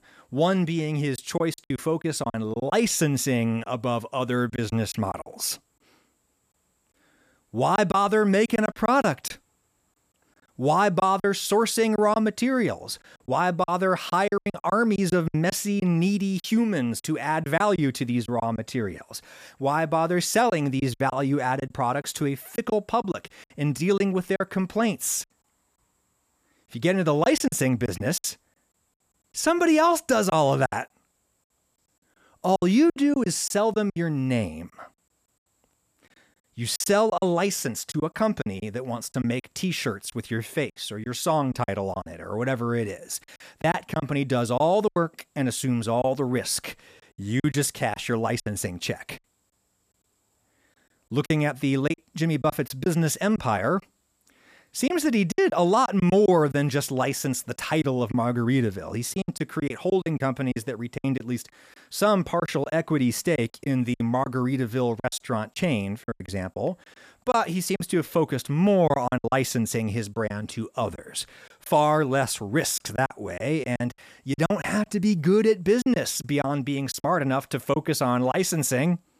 One being his choice to focus on licensing above other business models. Why bother making a product? Why bother sourcing raw materials? Why bother hiring armies of messy, needy humans to add value to these raw materials? Why bother selling these value added products to a fickle public and dealing with their complaints? If you get into the licensing business, somebody else does all of that. All you do is sell them your name. You sell a license to a company that wants to make t-shirts with your face or your song title on it or whatever it is. That company does all the work and assumes all the risk. You just cash your licensing check. Looking at the late Jimmy Buffett's business empire, seems that he did a lot more than just license the title of Margaritaville. He seemed to create holding companies that retained at least some partial equity stake in the Margaritaville restaurant chain, for example, but he seems to have focused more on licensing his brand to others. Far less risk that way, and you don't have to be good at business beyond being smart enough to focus on licensing.